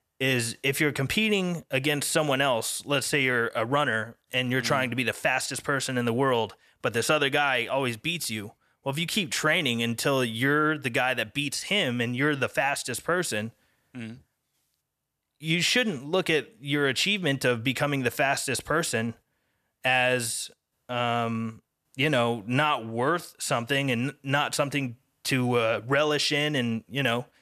is if you're competing against someone else let's say you're a runner and you're mm-hmm. trying to be the fastest person in the world but this other guy always beats you well if you keep training until you're the guy that beats him and you're the fastest person mm. you shouldn't look at your achievement of becoming the fastest person as um, you know not worth something and not something to uh, relish in and you know